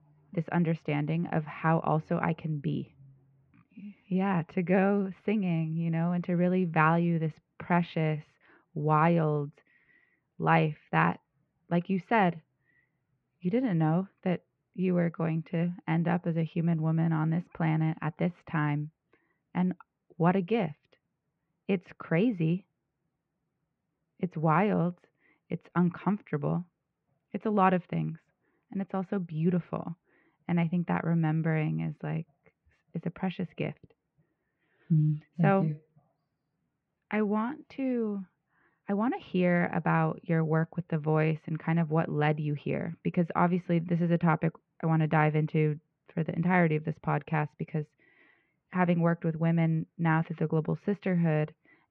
this understanding of how also I can be. Yeah, to go singing, you know, and to really value this precious wild life that like you said you didn't know that you are going to end up as a human woman on this planet at this time, and what a gift it's crazy, it's wild, it's uncomfortable, it's a lot of things, and it's also beautiful and I think that remembering is like it's a precious gift. Mm, so you. I want to i want to hear about your work with the voice and kind of what led you here because obviously this is a topic i want to dive into for the entirety of this podcast because having worked with women now through the global sisterhood